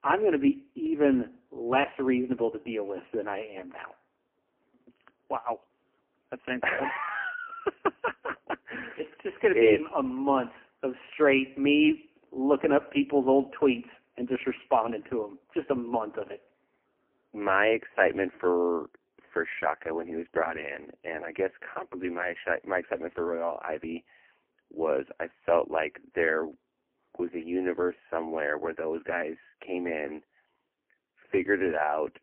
I'm gonna be even less reasonable to deal with than I am now. Wow, that's saying something it's just going to be it, a month of straight me looking up people's old tweets and just responding to them just a month of it my excitement for for shaka when he was brought in and i guess comparably my my excitement for royal ivy was i felt like there was a universe somewhere where those guys came in figured it out